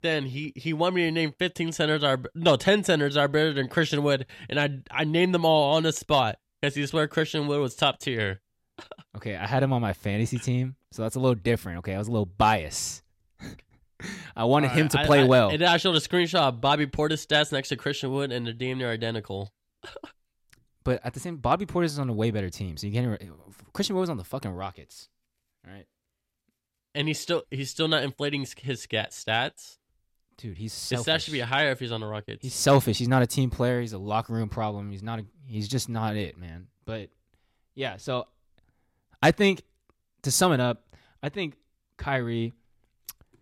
then he he wanted me to name 15 centers are no 10 centers are better than Christian Wood, and I I named them all on the spot because he swear Christian Wood was top tier. okay, I had him on my fantasy team, so that's a little different. Okay, I was a little biased. I wanted All him right. to play I, I, well. And then I showed a screenshot of Bobby Portis' stats next to Christian Wood, and they're damn near identical. but at the same, Bobby Portis is on a way better team. So you can't. Christian Wood was on the fucking Rockets, All right? And he's still he's still not inflating his stats, dude. he's selfish. His stats should be higher if he's on the Rockets. He's selfish. He's not a team player. He's a locker room problem. He's not. A, he's just not it, man. But yeah. So I think to sum it up, I think Kyrie.